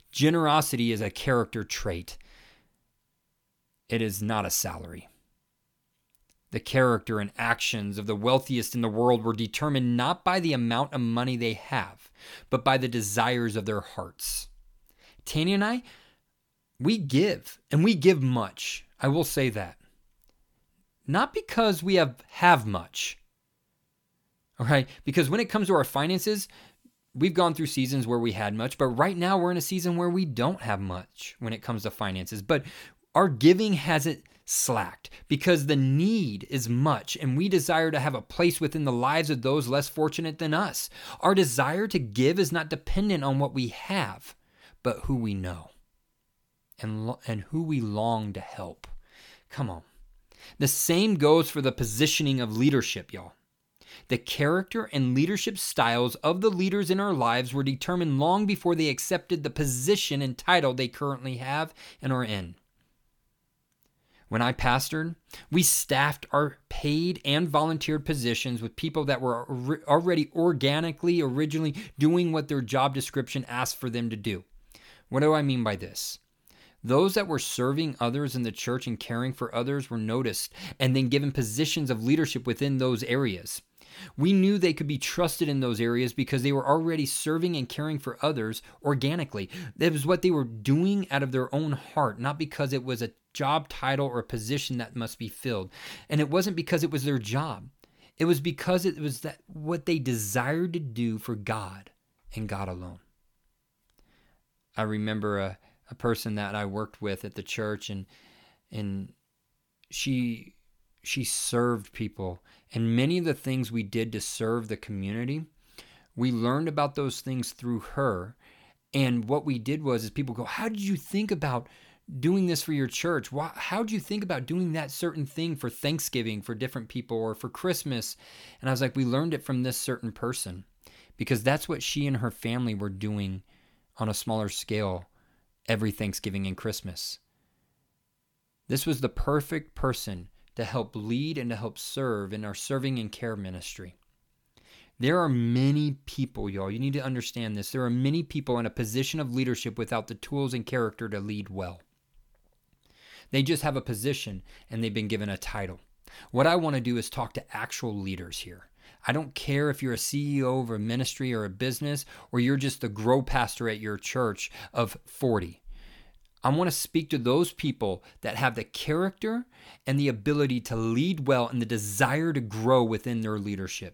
generosity is a character trait, it is not a salary. The character and actions of the wealthiest in the world were determined not by the amount of money they have, but by the desires of their hearts. Tanya and I, we give and we give much. I will say that. Not because we have have much. All right, Because when it comes to our finances, we've gone through seasons where we had much, but right now we're in a season where we don't have much when it comes to finances. But our giving hasn't. Slacked because the need is much, and we desire to have a place within the lives of those less fortunate than us. Our desire to give is not dependent on what we have, but who we know and, lo- and who we long to help. Come on. The same goes for the positioning of leadership, y'all. The character and leadership styles of the leaders in our lives were determined long before they accepted the position and title they currently have and are in. When I pastored, we staffed our paid and volunteered positions with people that were already organically, originally doing what their job description asked for them to do. What do I mean by this? Those that were serving others in the church and caring for others were noticed and then given positions of leadership within those areas. We knew they could be trusted in those areas because they were already serving and caring for others organically. It was what they were doing out of their own heart, not because it was a job title or a position that must be filled, and it wasn't because it was their job. It was because it was that what they desired to do for God and God alone. I remember a a person that I worked with at the church and and she she served people and many of the things we did to serve the community we learned about those things through her and what we did was is people go how did you think about doing this for your church Why, how'd you think about doing that certain thing for thanksgiving for different people or for christmas and i was like we learned it from this certain person because that's what she and her family were doing on a smaller scale every thanksgiving and christmas this was the perfect person to help lead and to help serve in our serving and care ministry. There are many people, y'all, you need to understand this. There are many people in a position of leadership without the tools and character to lead well. They just have a position and they've been given a title. What I want to do is talk to actual leaders here. I don't care if you're a CEO of a ministry or a business or you're just the grow pastor at your church of 40. I want to speak to those people that have the character and the ability to lead well and the desire to grow within their